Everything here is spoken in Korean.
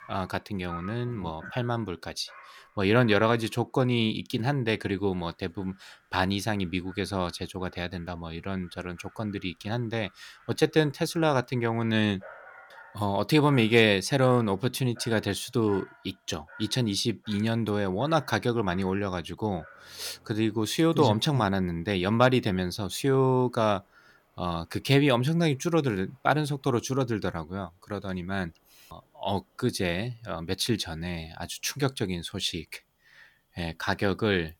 아 같은 경우는 음. 뭐 8만 불까지 뭐 이런 여러 가지 조건이 있긴 한데 그리고 뭐 대부분 반 이상이 미국에서 제조가 돼야 된다 뭐 이런 저런 조건들이 있긴 한데 어쨌든 테슬라 같은 경우는 어, 어떻게 어 보면 이게 새로운 오퍼튜니티가 될 수도 있죠. 2022년도에 워낙 가격을 많이 올려가지고 그리고 수요도 그치? 엄청 많았는데 연말이 되면서 수요가 어그 갭이 엄청나게 줄어들 빠른 속도로 줄어들더라고요. 그러더니만 어, 엊그제 어, 며칠 전에 아주 충격적인 소식 에, 가격을